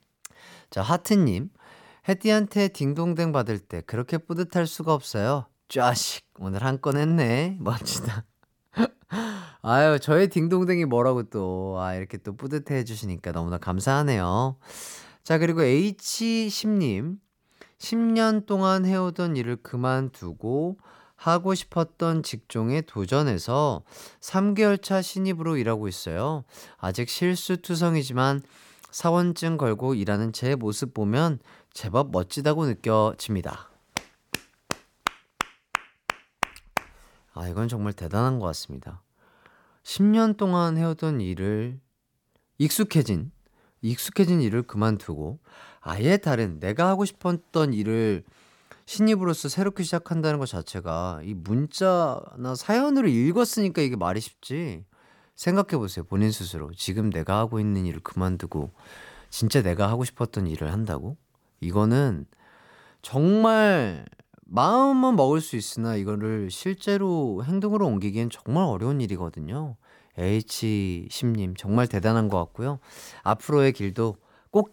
자, 하트 님. 혜디한테 딩동댕 받을 때 그렇게 뿌듯할 수가 없어요. 자식 오늘 한건 했네. 멋지다. 아유, 저의 딩동댕이 뭐라고 또, 아, 이렇게 또 뿌듯해 해주시니까 너무나 감사하네요. 자, 그리고 H10님. 10년 동안 해오던 일을 그만두고 하고 싶었던 직종에 도전해서 3개월 차 신입으로 일하고 있어요. 아직 실수투성이지만 사원증 걸고 일하는 제 모습 보면 제법 멋지다고 느껴집니다. 아 이건 정말 대단한 것 같습니다. 10년 동안 해오던 일을 익숙해진 익숙해진 일을 그만두고 아예 다른 내가 하고 싶었던 일을 신입으로서 새롭게 시작한다는 것 자체가 이 문자나 사연으로 읽었으니까 이게 말이 쉽지 생각해보세요. 본인 스스로 지금 내가 하고 있는 일을 그만두고 진짜 내가 하고 싶었던 일을 한다고 이거는 정말 마음만 먹을 수 있으나 이거를 실제로 행동으로 옮기기엔 정말 어려운 일이거든요 H10님 정말 대단한 것 같고요 앞으로의 길도